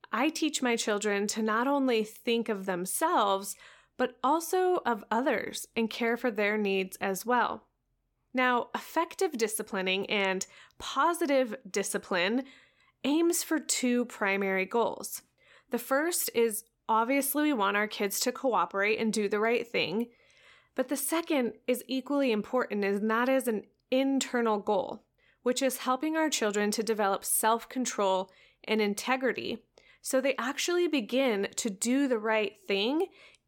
I teach my children to not only think of themselves, but also of others and care for their needs as well now effective disciplining and positive discipline aims for two primary goals the first is obviously we want our kids to cooperate and do the right thing but the second is equally important and that is an internal goal which is helping our children to develop self-control and integrity so they actually begin to do the right thing